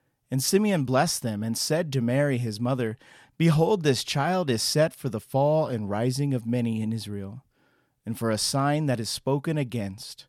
And Simeon blessed them, and said to Mary his mother, Behold, this child is set for the fall and rising of many in Israel, and for a sign that is spoken against.